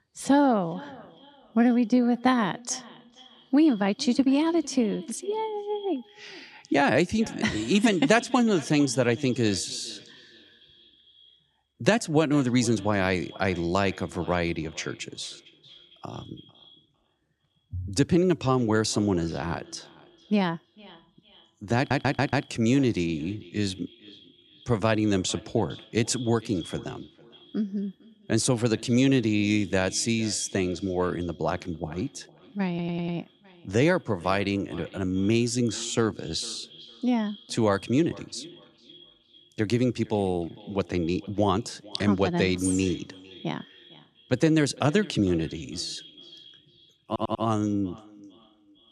so what do we do with that we invite you to be attitudes yay yeah i think even that's one of the things that i think is that's one of the reasons why i, I like a variety of churches um, depending upon where someone is at yeah that community is providing them support it's working for them mm-hmm. and so for the community that sees things more in the black and white right they are providing an, an amazing service yeah to our communities they're giving people what they need want Confidence. and what they need yeah but then there's other communities on